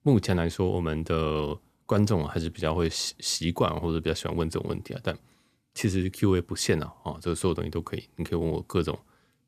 目前来说，我们的观众还是比较会习习惯，或者比较喜欢问这种问题啊。但其实 Q&A 不限啊，啊、哦，这个所有东西都可以，你可以问我各种